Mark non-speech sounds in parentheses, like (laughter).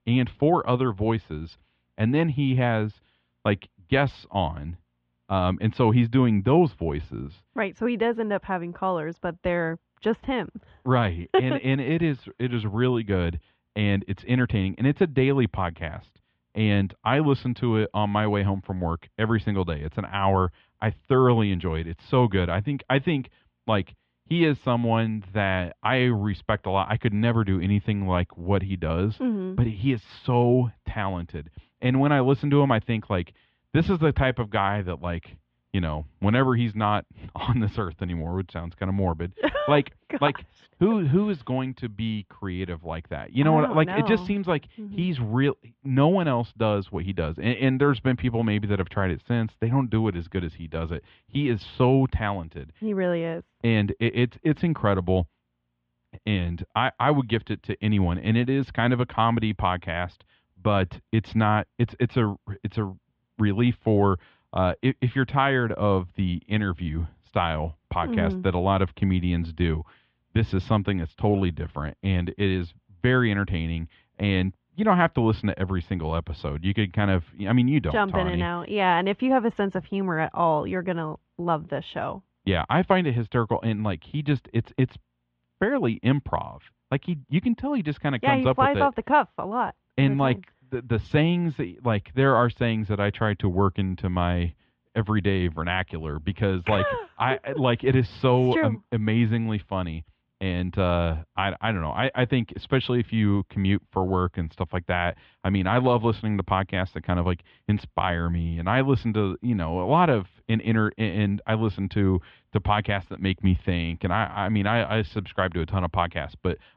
and four other voices. And then he has like guests on. Um, and so he's doing those voices. Right. So he does end up having callers, but they're just him. Right. And and it is it is really good and it's entertaining and it's a daily podcast. And I listen to it on my way home from work every single day. It's an hour. I thoroughly enjoy it. It's so good. I think I think like he is someone that I respect a lot. I could never do anything like what he does, mm-hmm. but he is so talented. And when I listen to him, I think, like, this is the type of guy that, like, you know, whenever he's not on this earth anymore, which sounds kind of morbid, like (laughs) like who who is going to be creative like that? You know I Like know. it just seems like mm-hmm. he's real. No one else does what he does. And, and there's been people maybe that have tried it since they don't do it as good as he does it. He is so talented. He really is, and it, it's it's incredible. And I I would gift it to anyone. And it is kind of a comedy podcast, but it's not. It's it's a it's a relief for. Uh, if, if you're tired of the interview style podcast mm-hmm. that a lot of comedians do, this is something that's totally different, and it is very entertaining. And you don't have to listen to every single episode. You could kind of—I mean, you don't jump in and any. out, yeah. And if you have a sense of humor at all, you're gonna love this show. Yeah, I find it hysterical, and like he just—it's—it's it's fairly improv. Like he—you can tell he just kind of yeah, comes up with off it. Yeah, he flies off the cuff a lot, and like. like the, the sayings like there are sayings that i try to work into my everyday vernacular because like (laughs) i like it is so am- amazingly funny and uh i i don't know i i think especially if you commute for work and stuff like that i mean i love listening to podcasts that kind of like inspire me and i listen to you know a lot of an in, inner in, and i listen to the podcasts that make me think and i i mean I, I subscribe to a ton of podcasts but